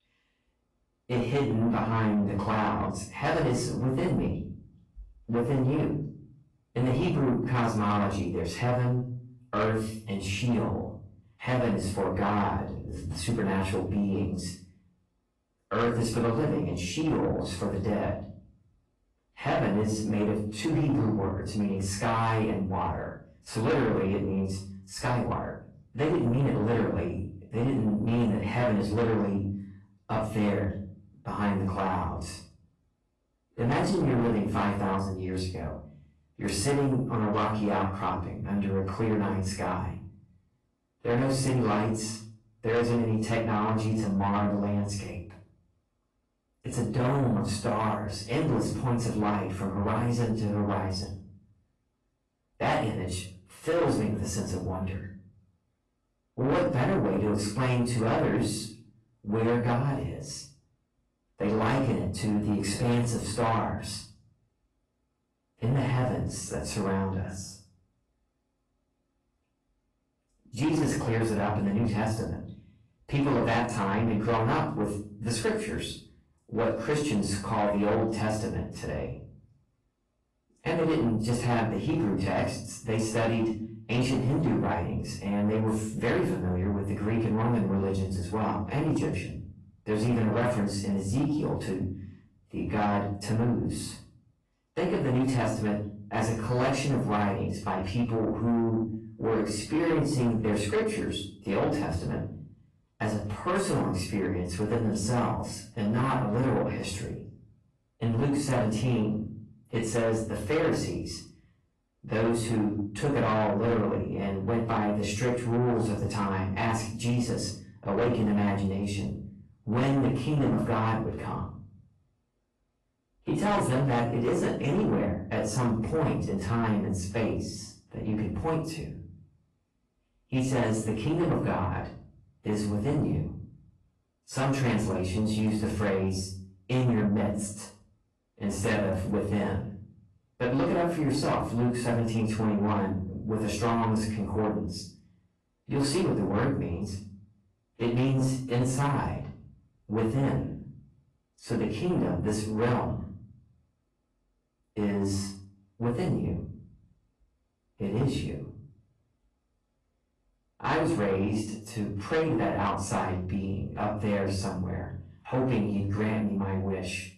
hidden behind the clouds. Heaven is within me, within you. In the Hebrew cosmology, there's heaven, earth, and sheol. Heaven is for God and the supernatural beings. Earth is for the living, and Sheol is for the dead. Heaven is made of two Hebrew words meaning sky and water. So, literally, it means sky, water. They didn't mean it literally, they didn't mean that heaven is literally up there behind the clouds. Imagine you're living 5,000 years ago. You're sitting on a rocky outcropping under a clear night sky. There are no city lights. There isn't any technology to mar the landscape. It's a dome of stars, endless points of light from horizon to horizon. That image fills me with a sense of wonder. Well, what better way to explain to others where God is? They liken it to the expanse of stars in the heavens that surround us. Jesus clears it up in the New Testament. People of that time had grown up with the scriptures, what Christians call the Old Testament today. And they didn't just have the Hebrew texts, they studied ancient Hindu writings, and they were f- very familiar with the Greek and Roman religions as well, and Egyptian. There's even a reference in Ezekiel to the god Tammuz. Think of the New Testament as a collection of writings by people who were experiencing their scriptures, the old testament, as a personal experience within themselves and not a literal history. in luke 17 it says the pharisees, those who took it all literally and went by the strict rules of the time, asked jesus, awakened imagination, when the kingdom of god would come. he tells them that it isn't anywhere at some point in time and space that you can point to. He says, the kingdom of God is within you. Some translations use the phrase in your midst instead of within. But look it up for yourself. Luke 17, 21 with a Strong's Concordance. You'll see what the word means. It means inside, within. So the kingdom, this realm is within you. It is you. I was raised to pray to that outside being up there somewhere, hoping he'd grant me my wish.